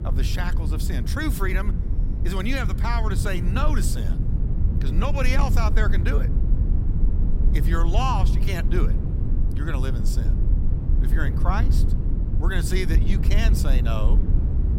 of the shackles of sin. True freedom is when you have the power to say no to sin, because nobody else out there can do it. If you're lost, you can't do it. You're going to live in sin. But if you're in Christ, we're going to see that you can say no